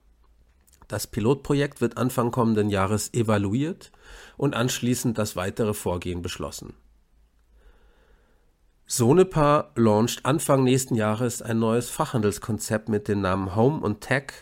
Das Pilotprojekt wird Anfang kommenden Jahres evaluiert und anschließend das weitere Vorgehen beschlossen. Sonepa launcht Anfang nächsten Jahres ein neues Fachhandelskonzept mit den Namen Home und Tech